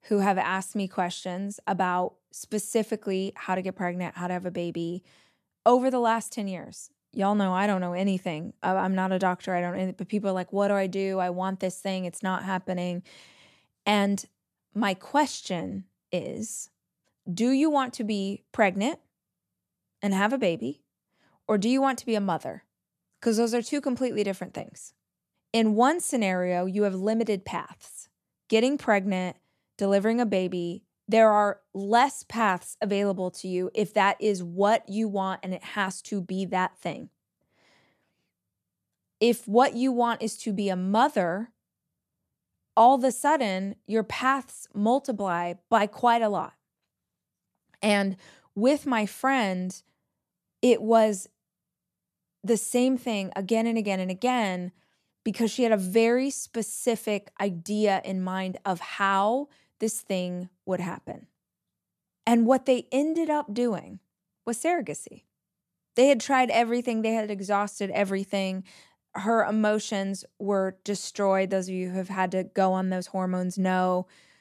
who have asked me questions about specifically how to get pregnant, how to have a baby over the last 10 years. y'all know I don't know anything. I'm not a doctor, I don't know anything, but people are like, what do I do? I want this thing, It's not happening. And my question is, do you want to be pregnant and have a baby? Or do you want to be a mother? Because those are two completely different things. In one scenario, you have limited paths, getting pregnant, delivering a baby. There are less paths available to you if that is what you want and it has to be that thing. If what you want is to be a mother, all of a sudden your paths multiply by quite a lot. And with my friend, it was, the same thing again and again and again because she had a very specific idea in mind of how this thing would happen. And what they ended up doing was surrogacy. They had tried everything, they had exhausted everything. Her emotions were destroyed. Those of you who have had to go on those hormones know,